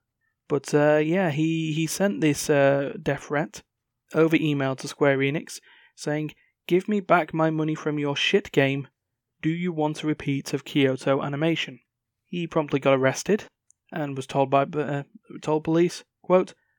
but uh, yeah, he, he sent this uh, death rat over email to square enix saying, give me back my money from your shit game. do you want a repeat of kyoto animation? he promptly got arrested and was told by, uh, told police, quote,